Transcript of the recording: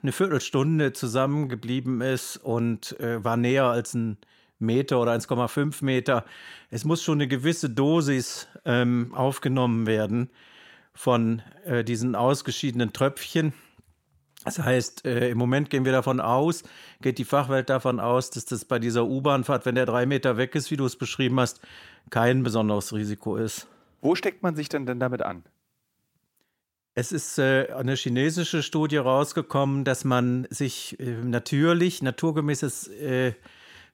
Viertelstunde zusammengeblieben ist und war näher als einen Meter oder 1,5 Meter. Es muss schon eine gewisse Dosis aufgenommen werden von diesen ausgeschiedenen Tröpfchen. Das heißt, im Moment gehen wir davon aus, geht die Fachwelt davon aus, dass das bei dieser U-Bahnfahrt, wenn der drei Meter weg ist, wie du es beschrieben hast, kein besonderes Risiko ist. Wo steckt man sich denn denn damit an? Es ist eine chinesische Studie rausgekommen, dass man sich natürlich, naturgemäßes